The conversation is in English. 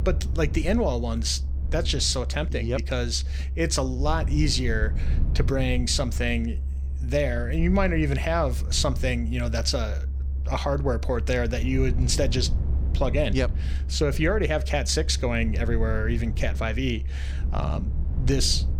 but like the in wall ones that's just so tempting yep. because it's a lot easier to bring something there and you might not even have something you know that's a a hardware port there that you would instead just plug in. Yep. So if you already have cat six going everywhere or even cat five E, um this